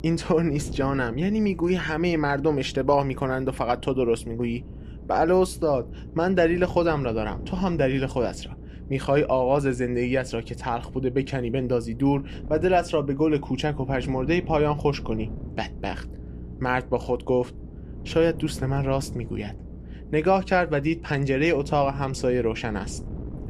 اینطور نیست جانم یعنی میگویی همه مردم اشتباه میکنند و فقط تو درست میگویی بله استاد من دلیل خودم را دارم تو هم دلیل خودت را میخوای آغاز زندگیت را که تلخ بوده بکنی بندازی دور و دلت را به گل کوچک و پژمردهای پایان خوش کنی بدبخت مرد با خود گفت شاید دوست من راست میگوید نگاه کرد و دید پنجره اتاق همسایه روشن است